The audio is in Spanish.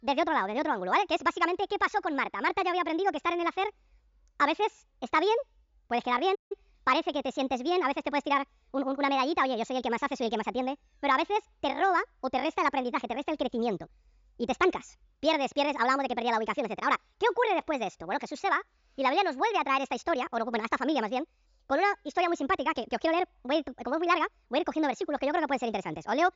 desde otro lado, desde otro ángulo, ¿vale? Que es básicamente qué pasó con Marta. Marta ya había aprendido que estar en el hacer a veces está bien, puedes quedar bien, parece que te sientes bien, a veces te puedes tirar un, un, una medallita, oye, yo soy el que más hace, soy el que más atiende, pero a veces te roba o te resta el aprendizaje, te resta el crecimiento y te estancas. Pierdes, pierdes, hablábamos de que perdía la ubicación, etc. Ahora, ¿qué ocurre después de esto? Bueno, Jesús se va y la Biblia nos vuelve a traer esta historia, o bueno, a esta familia más bien, con una historia muy simpática que, que os quiero leer. Voy ir, como es muy larga, voy a ir cogiendo versículos que yo creo que pueden ser interesantes. Os leo